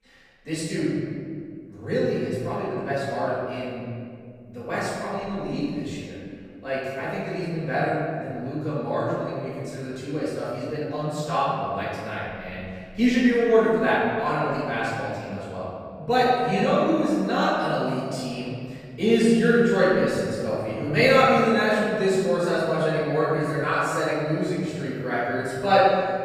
this dude really has probably been the best guard in the West, probably in the league this year like i think that he's been better than luca marginally when you consider the two-way stuff he's been unstoppable night to night and he should be rewarded for that on an elite basketball team as well but you know who is not an elite team is your detroit pistons kofi who may not be in the national discourse as much anymore because they're not setting losing streak records but